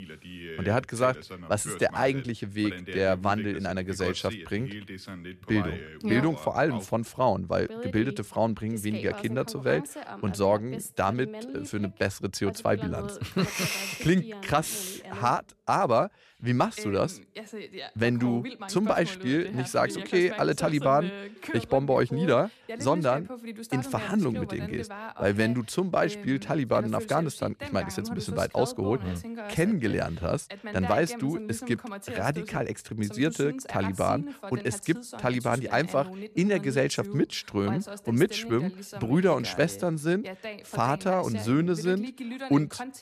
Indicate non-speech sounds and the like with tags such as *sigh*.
Und der hat gesagt, was ist der eigentliche Weg, der Wandel in einer Gesellschaft bringt? Bildung. Ja. Bildung vor allem von Frauen, weil gebildete Frauen bringen weniger Kinder zur Welt und sorgen damit für eine bessere CO2-Bilanz. *laughs* Klingt krass hart, aber wie machst du das, wenn du zum Beispiel nicht sagst, okay, alle Taliban, ich bombe euch nieder, sondern in Verhandlungen mit denen gehst. Weil wenn du zum Beispiel Taliban in Afghanistan, ich meine, das ist jetzt ein bisschen weit ausgeholt, hm. kennengelernt hast, dann weißt du, es gibt radikal extremisierte Taliban und es gibt Taliban, die einfach in der Gesellschaft mitströmen und mitschwimmen, Brüder und Schwestern sind, Vater und Söhne sind und